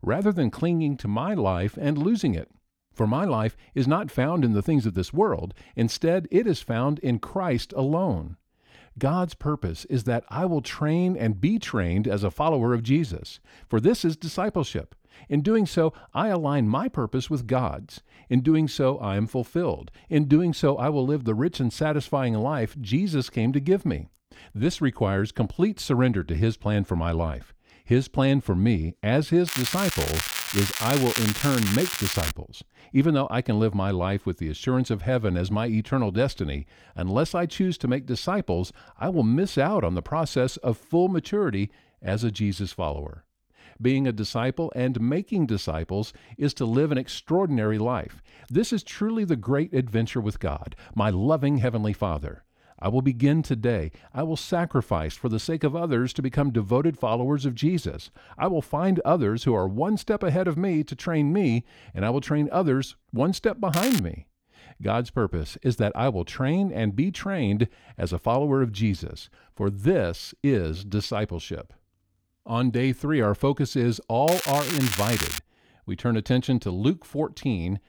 rather than clinging to my life and losing it. For my life is not found in the things of this world. Instead, it is found in Christ alone. God's purpose is that I will train and be trained as a follower of Jesus. For this is discipleship. In doing so, I align my purpose with God's. In doing so, I am fulfilled. In doing so, I will live the rich and satisfying life Jesus came to give me. This requires complete surrender to His plan for my life. His plan for me as his disciple is I will in turn make disciples. Even though I can live my life with the assurance of heaven as my eternal destiny, unless I choose to make disciples, I will miss out on the process of full maturity as a Jesus follower. Being a disciple and making disciples is to live an extraordinary life. This is truly the great adventure with God, my loving Heavenly Father. I will begin today. I will sacrifice for the sake of others to become devoted followers of Jesus. I will find others who are one step ahead of me to train me, and I will train others one step behind me. God's purpose is that I will train and be trained as a follower of Jesus, for this is discipleship. On day three, our focus is All Are Invited. We turn attention to Luke 14